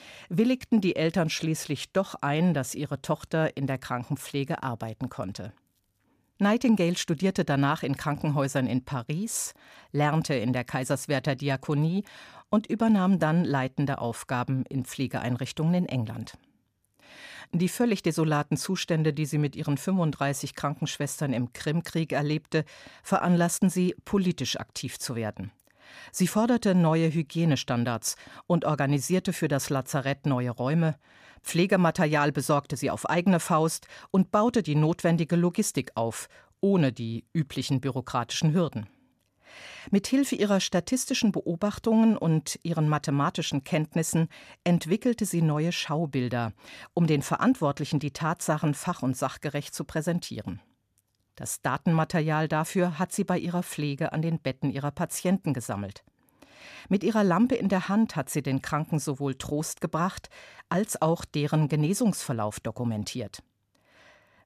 willigten die Eltern schließlich doch ein, dass ihre Tochter in der Krankenpflege arbeiten konnte. Nightingale studierte danach in Krankenhäusern in Paris, lernte in der Kaiserswerter Diakonie und übernahm dann leitende Aufgaben in Pflegeeinrichtungen in England. Die völlig desolaten Zustände, die sie mit ihren 35 Krankenschwestern im Krimkrieg erlebte, veranlassten sie, politisch aktiv zu werden. Sie forderte neue Hygienestandards und organisierte für das Lazarett neue Räume, Pflegematerial besorgte sie auf eigene Faust und baute die notwendige Logistik auf, ohne die üblichen bürokratischen Hürden. Mithilfe ihrer statistischen Beobachtungen und ihren mathematischen Kenntnissen entwickelte sie neue Schaubilder, um den Verantwortlichen die Tatsachen fach und sachgerecht zu präsentieren. Das Datenmaterial dafür hat sie bei ihrer Pflege an den Betten ihrer Patienten gesammelt. Mit ihrer Lampe in der Hand hat sie den Kranken sowohl Trost gebracht, als auch deren Genesungsverlauf dokumentiert.